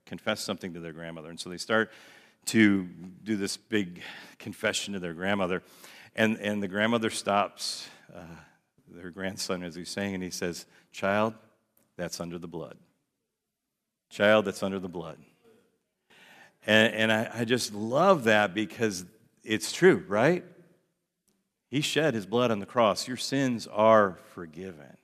confess something to their grandmother. And so they start to do this big confession to their grandmother. And, and the grandmother stops uh, her grandson as he's saying, and he says, Child, that's under the blood. Child, that's under the blood. And, and I, I just love that because it's true, right? He shed his blood on the cross. Your sins are forgiven,